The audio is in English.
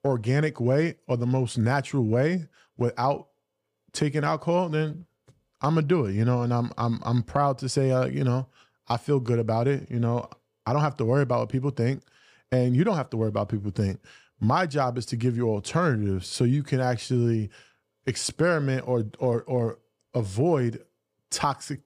organic way or the most natural way without taking alcohol then i'm gonna do it you know and i'm i'm i'm proud to say uh, you know i feel good about it you know i don't have to worry about what people think and you don't have to worry about what people think my job is to give you alternatives so you can actually experiment or or or avoid toxic